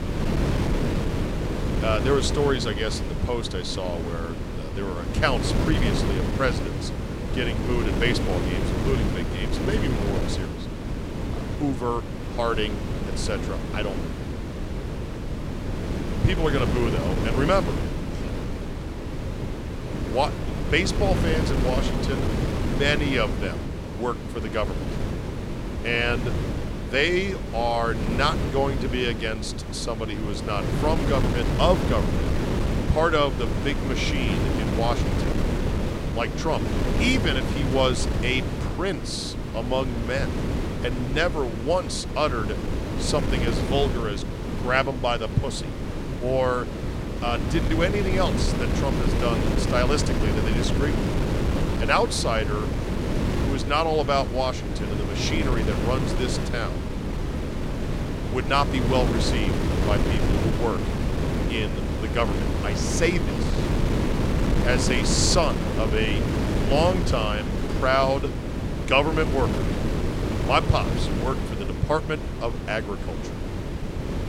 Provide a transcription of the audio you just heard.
Hey, uh, there were stories, I guess, in the post I saw where uh, there were accounts previously of presidents getting booed at baseball games, including big games and maybe even the World Series. Uh, Hoover, Harding, etc. I don't know. People are going to boo though, and remember. what the baseball fans in Washington many of them work for the government and they are not going to be against somebody who is not from government of government part of the big machine in Washington like Trump even if he was a prince among men and never once uttered something as vulgar as grab him by the pussy or uh, didn't do anything else that Trump has done stylistically that they disagree with. An outsider who is not all about Washington and the machinery that runs this town would not be well received by people who work in the government. I say this as a son of a longtime proud government worker, my pops who worked for the Department of Agriculture